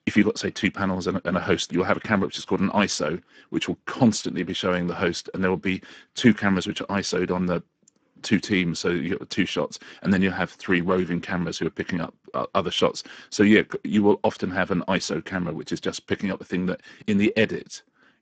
if you've got say two panels and, and a host, you'll have a camera which is called an ISO, which will constantly be showing the host, and there will be two cameras which are ISOed on the Two teams, so you've got two shots, and then you have three roving cameras who are picking up uh, other shots. So, yeah, you will often have an ISO camera, which is just picking up a thing that in the edit